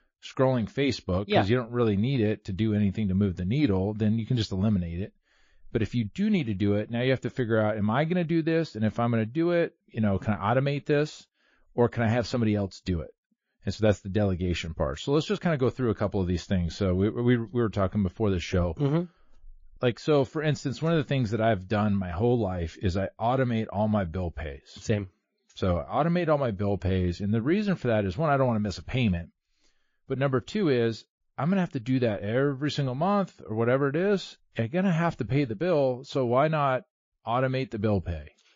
scrolling Facebook because yeah. you don't really need it to do anything to move the needle, then you can just eliminate it. But if you do need to do it, now you have to figure out, am I going to do this? And if I'm going to do it, you know, can I automate this or can I have somebody else do it? And so that's the delegation part. So let's just kind of go through a couple of these things. So we, we, we were talking before the show, mm-hmm. like so. For instance, one of the things that I've done my whole life is I automate all my bill pays. Same. So I automate all my bill pays, and the reason for that is one, I don't want to miss a payment, but number two is I'm gonna to have to do that every single month or whatever it is. I'm gonna have to pay the bill, so why not automate the bill pay?